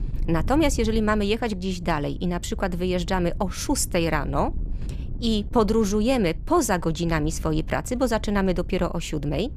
Natomiast jeżeli mamy jechać gdzieś dalej i na przykład wyjeżdżamy o 6 rano i podróżujemy poza godzinami swojej pracy, bo zaczynamy dopiero o 7,